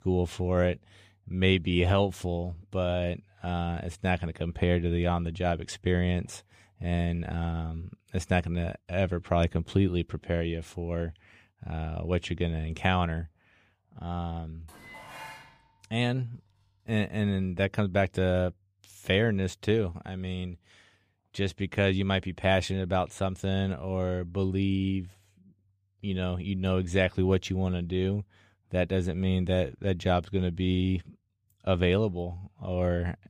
for it, may be helpful, but uh, it's not going to compare to the on the job experience. And um, it's not going to ever probably completely prepare you for uh, what you're going to encounter. Um, and, and, and that comes back to. Fairness too. I mean, just because you might be passionate about something or believe, you know, you know exactly what you want to do, that doesn't mean that that job's going to be available or